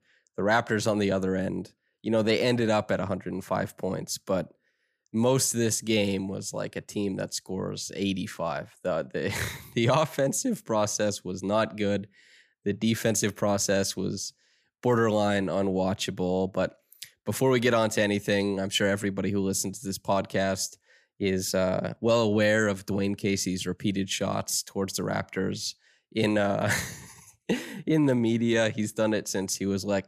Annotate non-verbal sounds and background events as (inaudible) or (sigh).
The Raptors on the other end, you know, they ended up at 105 points, but most of this game was like a team that scores 85 the, the The offensive process was not good the defensive process was borderline unwatchable but before we get on to anything i'm sure everybody who listens to this podcast is uh, well aware of dwayne casey's repeated shots towards the raptors in uh, (laughs) In the media, he's done it since he was let